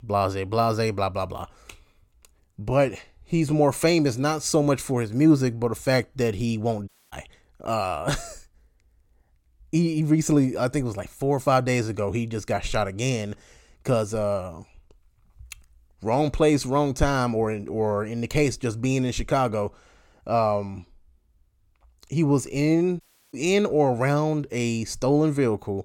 Blase Blase, blah blah blah but he's more famous not so much for his music but the fact that he won't die uh he recently i think it was like 4 or 5 days ago he just got shot again cuz uh wrong place wrong time or in, or in the case just being in chicago um he was in was in or around a stolen vehicle let